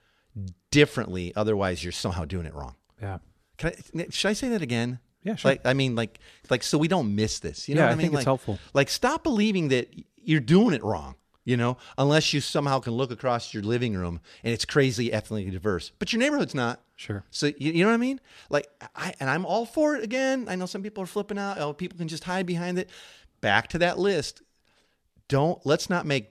differently. Otherwise, you're somehow doing it wrong. Yeah. Can I, should I say that again? Yeah, sure. Like, I mean, like like so we don't miss this. You yeah, know, what I, I think mean? it's like, helpful. Like stop believing that you're doing it wrong. You know, unless you somehow can look across your living room and it's crazy ethnically diverse, but your neighborhood's not. Sure. So, you, you know what I mean? Like, I, and I'm all for it again. I know some people are flipping out. Oh, people can just hide behind it. Back to that list. Don't let's not make